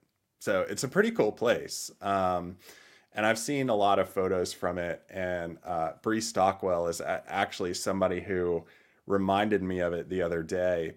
so it's a pretty cool place um and i've seen a lot of photos from it and uh Bree Stockwell is actually somebody who reminded me of it the other day